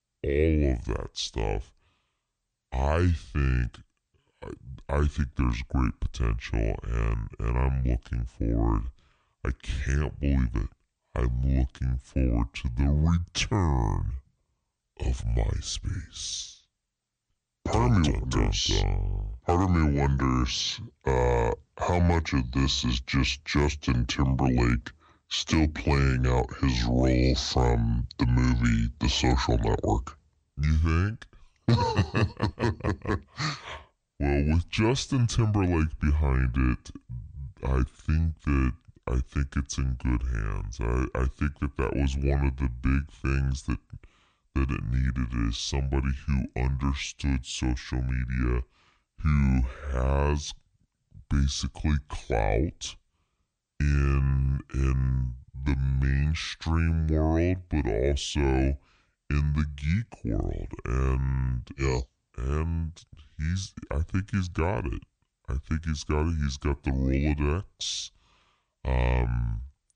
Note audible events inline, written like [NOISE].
all of that stuff. I think, I, I think there's great potential, and and I'm looking forward. I can't believe it. I'm looking forward to the return of MySpace. Pardon me, me, wonders. Dun, dun, dun. Part of me, wonders. Uh, how much of this is just Justin Timberlake still playing out his role from the movie The Social Network? You think? [LAUGHS] [LAUGHS] Well, with Justin Timberlake behind it, I think that I think it's in good hands. I, I think that that was one of the big things that that it needed is somebody who understood social media, who has basically clout in in the mainstream world, but also in the geek world. And yeah. and he's I think he's got it. I think he's got it. He's got the Rolodex. Um,